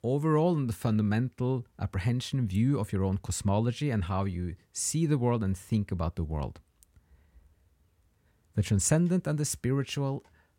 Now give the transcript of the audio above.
overall and the fundamental apprehension view of your own cosmology and how you see the world and think about the world. The transcendent and the spiritual